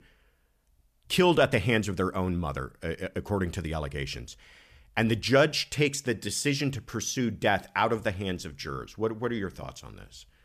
killed at the hands of their own mother, according to the allegations. And the judge takes the decision to pursue death out of the hands of jurors. What, what are your thoughts on this?